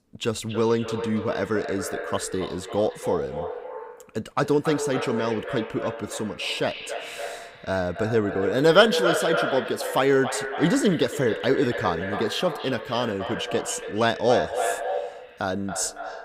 Just willing to do whatever it is that Krusty has got for him I don't think Sideshow Mel would quite put up with so much shit. Uh, but here we go. And eventually, Sidra Bob gets fired. He doesn't even get fired out of the cannon. He gets shoved in a cannon, which gets let off. And